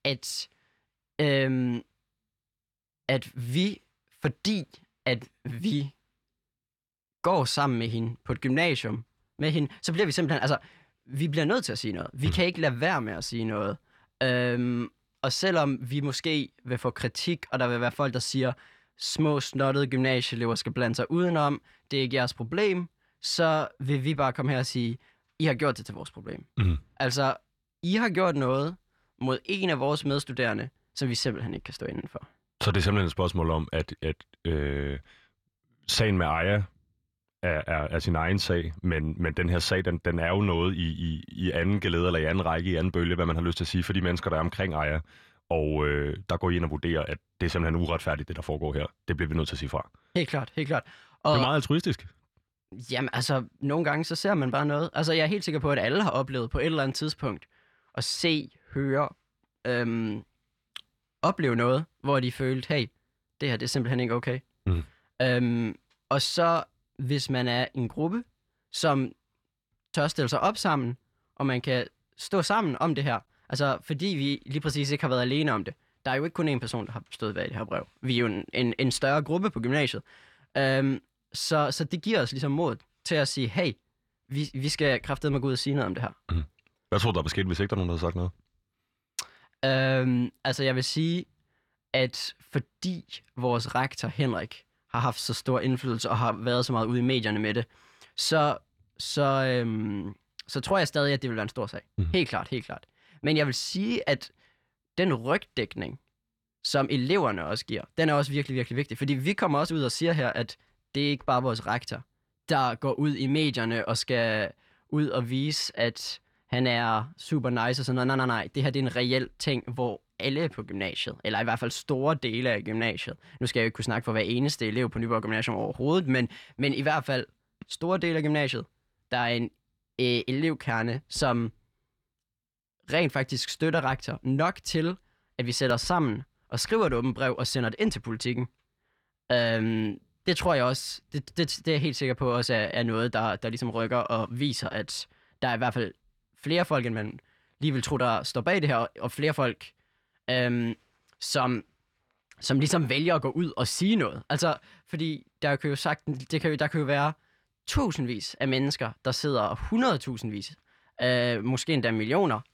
at øhm, at vi, fordi at vi går sammen med hende på et gymnasium. Med hende, så bliver vi simpelthen... Altså, vi bliver nødt til at sige noget. Vi mm. kan ikke lade være med at sige noget. Øhm, og selvom vi måske vil få kritik, og der vil være folk, der siger, små, snottede gymnasieelever skal blande sig udenom, det er ikke jeres problem, så vil vi bare komme her og sige, I har gjort det til vores problem. Mm. Altså, I har gjort noget mod en af vores medstuderende, som vi simpelthen ikke kan stå for. Så det er simpelthen et spørgsmål om, at at øh, sagen med Aya af sin egen sag, men, men den her sag, den, den er jo noget i, i, i anden glede, eller i anden række, i anden bølge, hvad man har lyst til at sige for de mennesker, der er omkring ejer. og øh, der går I ind og vurderer, at det er simpelthen uretfærdigt, det der foregår her. Det bliver vi nødt til at sige fra. Helt klart, helt klart. Og, det er meget altruistisk. Og, jamen, altså, nogle gange, så ser man bare noget. Altså, jeg er helt sikker på, at alle har oplevet på et eller andet tidspunkt, at se, høre, øhm, opleve noget, hvor de følte, hey, det her, det er simpelthen ikke okay. Mm. Øhm, og så hvis man er en gruppe, som tør stille sig op sammen, og man kan stå sammen om det her. Altså, fordi vi lige præcis ikke har været alene om det. Der er jo ikke kun én person, der har stået ved i det her brev. Vi er jo en, en, en større gruppe på gymnasiet. Øhm, så, så det giver os ligesom mod til at sige, hey, vi, vi skal kraftedeme med ud og sige noget om det her. Jeg tror der er sket, hvis ikke der der har sagt noget? Øhm, altså, jeg vil sige, at fordi vores rektor Henrik har haft så stor indflydelse og har været så meget ude i medierne med det, så så, øhm, så tror jeg stadig, at det vil være en stor sag. Helt klart, helt klart. Men jeg vil sige, at den rygdækning, som eleverne også giver, den er også virkelig, virkelig vigtig. Fordi vi kommer også ud og siger her, at det er ikke bare vores rektor, der går ud i medierne og skal ud og vise, at han er super nice og sådan noget. Nej, nej, nej. Det her det er en reelt ting, hvor alle på gymnasiet, eller i hvert fald store dele af gymnasiet. Nu skal jeg jo ikke kunne snakke for hver eneste elev på Nyborg Gymnasium overhovedet, men, men i hvert fald store dele af gymnasiet, der er en, en elevkerne, som rent faktisk støtter rektor nok til, at vi sætter os sammen og skriver et åbent brev og sender det ind til politikken. Øhm, det tror jeg også, det, det, det er jeg helt sikkert på også er, er noget, der, der ligesom rykker og viser, at der er i hvert fald flere folk, end man lige vil tro, der står bag det her, og flere folk Øhm, som, som ligesom vælger at gå ud og sige noget. Altså, fordi der kan jo, sagt, det kan jo, der kan jo være tusindvis af mennesker, der sidder, og hundredtusindvis, øh, måske endda millioner,